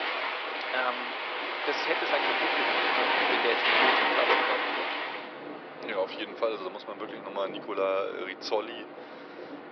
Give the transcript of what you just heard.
ähm, das hätte es halt kaputt gemacht, glaube ich, wenn der jetzt mit Rot vom Platz gegangen wäre. Ja, auf jeden Fall. Also da muss man wirklich nochmal Nicola Rizzoli